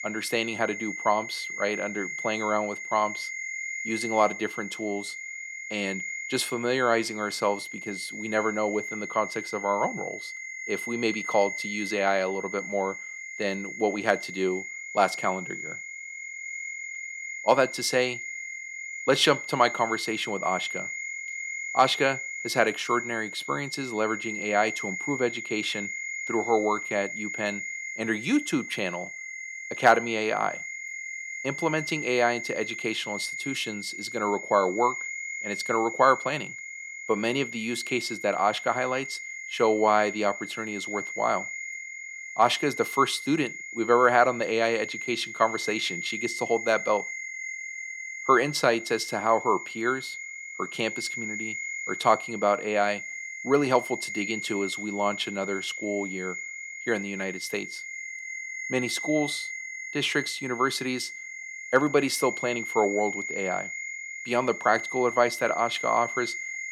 understanding how to do prompts, right, under playing around with prompts, using a lot of different tools and just familiarizing ourselves because we never know within the context of our own roles if we may be called to use ai a little bit more than what we had to do last calendar year all that to say let's jump to my conversation with ashka ashka has had extraordinary experiences leveraging ai to improve education through her work at upenn and her youtube channel academy ai implementing ai into educational institutions is going to require work and it's going to require planning. But many of the use cases that Ashka highlights show why the opportunity is worthwhile. Ashka is the first student we've ever had on the AI education conversation. She gets to hold that belt. Her insights as to how her peers, her campus community, are talking about AI really helpful to dig into as we launch another school year here in the United States. Many schools, districts, universities, everybody's still planning for a world with AI. Beyond the practical advice that Ashka offers,